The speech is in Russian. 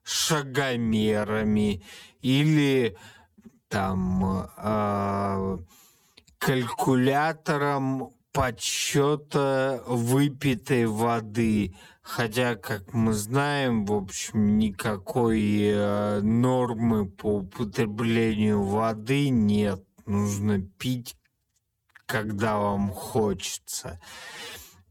шагомерами или там э, калькулятором подсчета выпитой воды. Хотя, как мы знаем, в общем, никакой нормы по употреблению воды нет. Нужно пить, когда вам хочется.